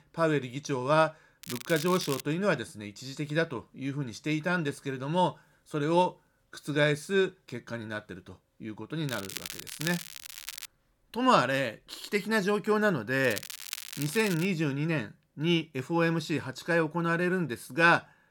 パウエル議長は物価上昇というのはですね、一時的だというふうにしていたんですけれども、それを覆す結果になっているということになるわけですね。ともあれ、危機的な状況なので、2022年に FOMC8 回行われるんですが